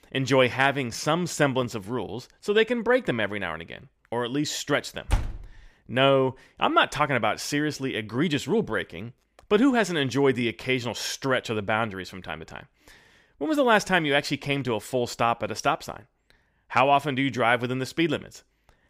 enjoy having some semblance of rules so they can break them every now and again, or at least stretch them. No, I'm not talking about seriously egregious rule breaking, but who hasn't enjoyed the occasional stretch of the boundaries from time to time? When was the last time you actually came to a full stop at a stop sign? How often do you drive within the speed limits?